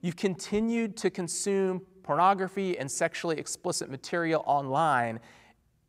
you've continued to consume pornography and sexually explicit material online,